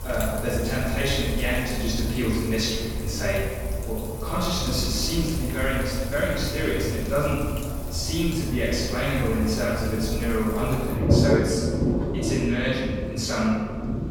there's a temptation again to just appeal to mystery and say, "Well, consciousness is, seems to be very, very mysterious, and it doesn't seem to be explainable in terms of its neural underpinnings. So it's it's emergent in some